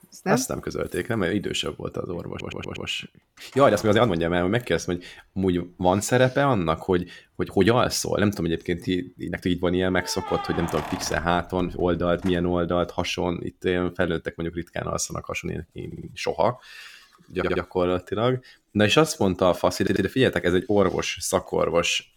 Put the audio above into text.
Nem? Azt nem? közölték, nem, mert idősebb volt az orvos. Jaj, de azt még azért azt mondjam el, hogy meg hogy amúgy van szerepe annak, hogy, hogy hogy, alszol? Nem tudom, egyébként í, nektek így van ilyen megszokott, hogy nem tudom, fixe háton, oldalt, milyen oldalt, hason, itt ilyen felnőttek mondjuk ritkán alszanak hason, én, én soha gyakorlatilag. Na és azt mondta a fasz, hogy ez egy orvos, szakorvos